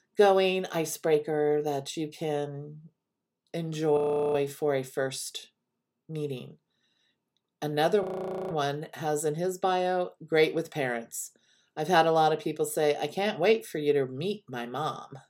going icebreaker that you can enjoy for a first meeting. Another one has in his bio, great with parents. I've had a lot of people say, I can't wait for you to meet my mom.